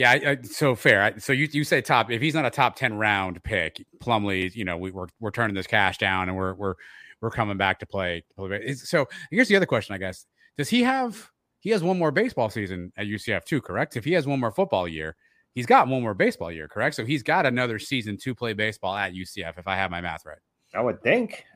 I, I, so fair so you, you say top if he's not a top 10 round pick plumley you know we are turning this cash down and we're we're we're coming back to play so here's the other question I guess does he have he has one more baseball season at UCF too correct if he has one more football year He's got one more baseball year, correct? So he's got another season to play baseball at UCF, if I have my math right. I would think.